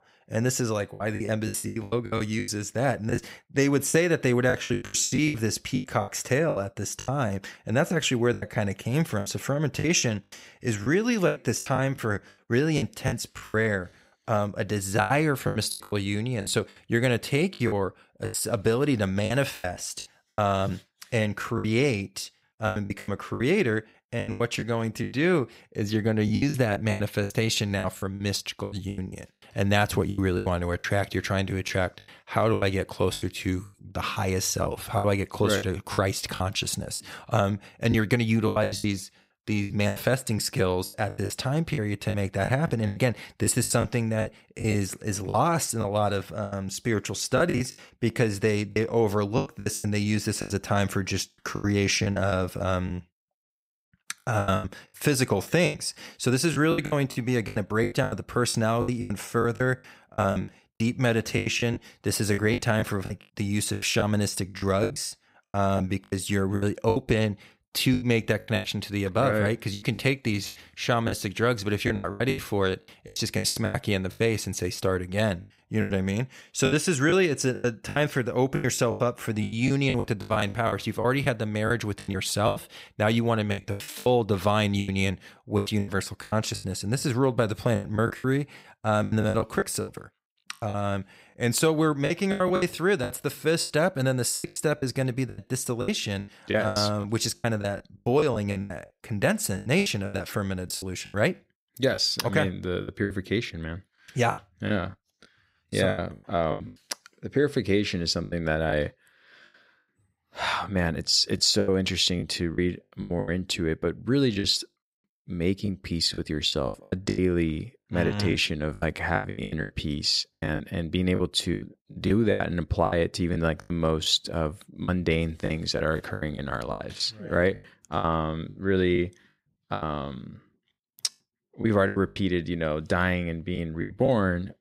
And this is like why the embassy logo uses that. And this, they would say that they would actually perceive this peacock's tail at this time. And that's actually where that kind of came from. So, fermentation is really like this time for really intense prayer, um, a desire for mystical union. So, you're going to take your ability to manifest um, and create. Um, and become a creator. And what you're going to do is you're going to use that manifestation now for mystical union. And that's what you really want to attract. You're trying to attract how do I get closer to the highest self? How do I get closer right. to Christ consciousness? Um, and you're going to utilize these. These manifesting skills at this time period to make that happen, and again, this is something that is is lost in a lot of um, spiritual studies because they they overlook this and they use this as a time for just creation of um, um, physical things. So this is really going to be again a breakdown of the personality even further. Um, deep meditation. This is a great time for like the use of shamanistic drugs um, because you're really open. To make that connection to the above, All right? Because right? you can take these shamanistic drugs, but if you're not ready for it, it's just going to smack you in the face and say, start again. You know what I mean? So this is really, it's a, a time for the open yourself up for the union with the divine power. So you've already had the marriage within yourself. Now you want to make the full divine union with universal consciousness. And this is ruled by the planet Mercury in um, the metal Quicksilver. Um, and so we're making our way through. That's the fifth step, and then the sixth step is going to be that distillation, yes, um, which is kind of that boiling and that condensation of that fermented solution, right? Yes, I okay. Mean, the the purification, man. Yeah, yeah, yeah. So, um, the purification is something that I, oh, man, it's it's so interesting to read more into it, but really just making peace with yourself a daily meditation uh-huh. of like having inner peace and and being able to do that and apply it to even like the most of mundane things that are occurring in our lives right, right? um really um we've already repeated you know dying and being reborn